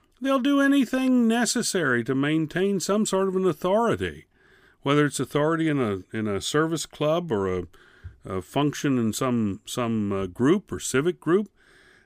they'll do anything necessary to maintain some sort of an authority whether it's authority in a in a service club or a Function in some some uh, group or civic group,